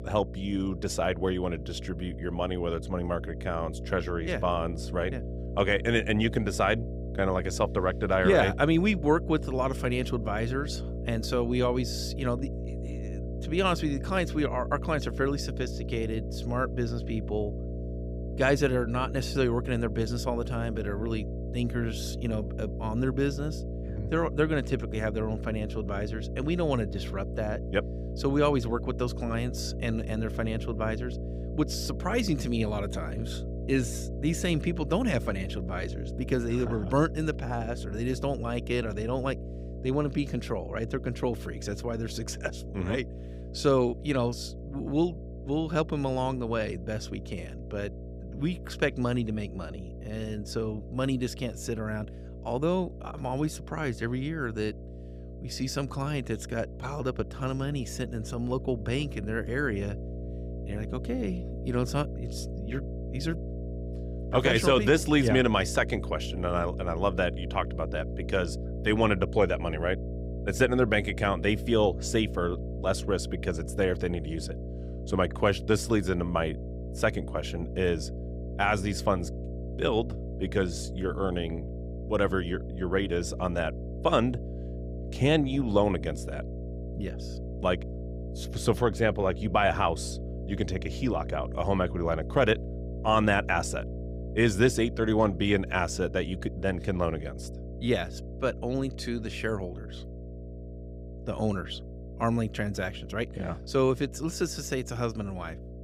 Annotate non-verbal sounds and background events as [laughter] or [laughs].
help you decide where you want to distribute your money whether it's money market accounts treasuries yeah. bonds right yeah. okay And and you can decide Kind of like a self-directed IRA. Yeah, I mean, we work with a lot of financial advisors, and so we always, you know, the, to be honest with you, the clients, we are, our clients are fairly sophisticated, smart business people, guys that are not necessarily working in their business all the time, but are really thinkers, you know, on their business. [laughs] they're they're going to typically have their own financial advisors, and we don't want to disrupt that. Yep. So we always work with those clients and, and their financial advisors. What's surprising to me a lot of times is these same people don't have financial advisors because they either were burnt in the past or they just don't like it or they don't like they want to be control. Right. They're control freaks. That's why they're successful. Mm-hmm. Right. So, you know, we'll we'll help them along the way the best we can. But we expect money to make money. And so money just can't sit around. Although I'm always surprised every year that. We see some client that's got piled up a ton of money sitting in some local bank in their area. Mm-hmm. And you're like, okay, you know, it's not it's you're these are okay. So people. this leads yeah. me into my second question. And I and I love that you talked about that because they want to deploy that money, right? It's sitting in their bank account, they feel safer, less risk because it's there if they need to use it. So my question this leads into my second question is as these funds build, because you're earning whatever your, your rate is on that fund. Can you loan against that? Yes. Like, so for example, like you buy a house, you can take a HELOC out, a home equity line of credit on that asset. Is this 831B an asset that you could, then can loan against? Yes, but only to the shareholders, the owners, arm length transactions, right? Yeah. So if it's, let's just say it's a husband and wife,